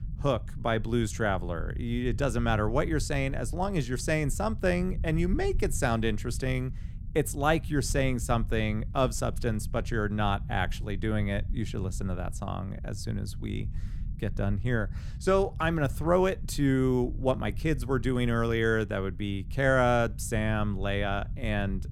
Hook by Blues Traveler. It doesn't matter what you're saying, as long as you're saying something and you make it sound interesting. It's like you're saying something of substance, but you're not actually doing it. You should listen to that song as soon as we get done here. So, I'm going to throw it to what my kids were doing earlier. That would be Kara, Sam, Leia. And